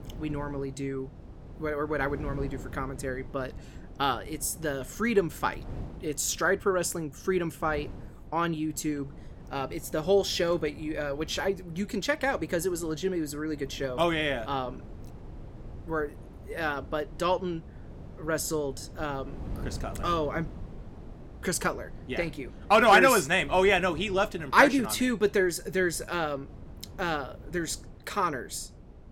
we normally do or what I would normally do for commentary, but uh, it's the freedom fight. It's stride for wrestling freedom fight on YouTube. Uh, it's the whole show, but you, uh, which I, you can check out because it was a legitimate, it was a really good show. Oh yeah. yeah. Um. Where, uh, but Dalton wrestled um, Chris Cutler. Oh, I'm Chris Cutler. Yeah. Thank you. Oh no, there's, I know his name. Oh yeah. No, he left an impression. I do on too, me. but there's, there's, um, uh, there's Connors